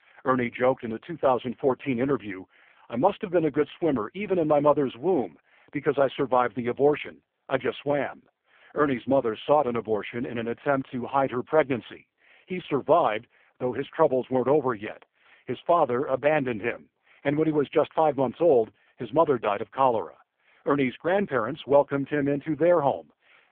Ernie joked in a 2014 interview I must have been a good swimmer even in my mother's womb because I survived the abortion. I just swam. Ernie's mother sought an abortion in an attempt to hide her pregnancy. He survived, though his troubles weren't over yet. His father abandoned him, and when he was just five months old, his mother died of cholera. Ernie's grandparents welcomed him into their home.